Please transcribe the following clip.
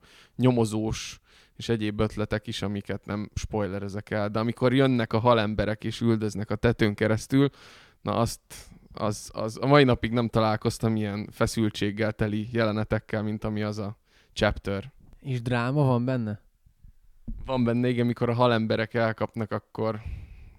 nyomozós és egyéb ötletek is, amiket nem spoilerezek el, de amikor jönnek a halemberek és üldöznek a tetőn keresztül, na azt az, az... a mai napig nem találkoztam ilyen feszültséggel teli jelenetekkel, mint ami az a chapter. És dráma van benne? van benne, igen, amikor a halemberek elkapnak, akkor